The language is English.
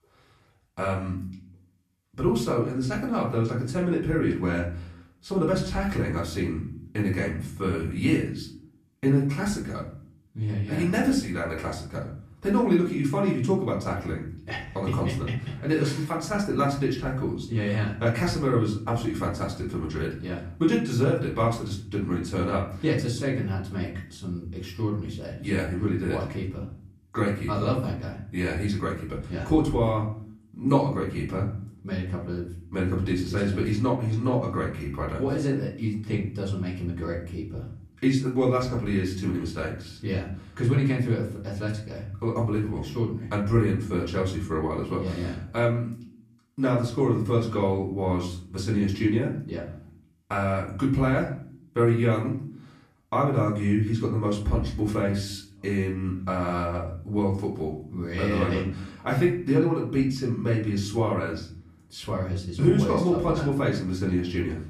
Um, but also in the second half, there was like a 10 minute period where some of the best tackling I've seen in a game for years in a Classico. Yeah. yeah. You never see that in a Classico. They normally look at you funny if you talk about tackling on the continent. and it was some fantastic last-ditch tackles. Yeah, yeah. Uh, Casemiro was absolutely fantastic for Madrid. Yeah, Madrid deserved it. Barca just didn't really turn up. Yeah, so Sagan had to make some extraordinary saves. Yeah, he really did. What a keeper. Great keeper. I love that guy. Yeah, he's a great keeper. Yeah. Courtois, not a great keeper. Made a couple of, Made a couple of decent, decent saves, saves. but he's not, he's not a great keeper, I don't What think. is it that you think doesn't make him a great keeper? He's, well the last couple of years too many mistakes. Yeah. Cuz when he came through at Atletico, unbelievable, extraordinary and brilliant for Chelsea for a while as well. Yeah, yeah. Um, now the score of the first goal was Vicinius Jr. Yeah. Uh, good player, very young. I would argue he's got the most punchable face in uh, world football really? at the moment. I think the only one that beats him maybe is Suarez. Suarez is Who's got a top more punchable face than Vicinius Jr?